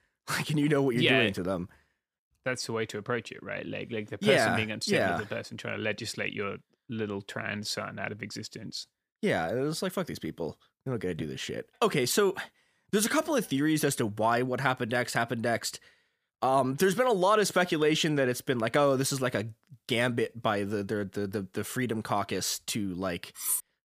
like and you know what you're yeah, doing it, to them that's the way to approach it right like like the person yeah, being insulted yeah. the person trying to legislate your little trans son out of existence yeah it was like fuck these people they're not gonna do this shit okay so there's a couple of theories as to why what happened next happened next um there's been a lot of speculation that it's been like oh this is like a gambit by the the the the freedom caucus to like